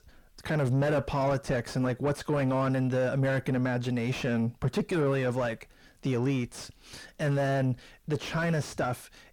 kind of meta politics and like what's going on in the american imagination particularly of like the elites and then the china stuff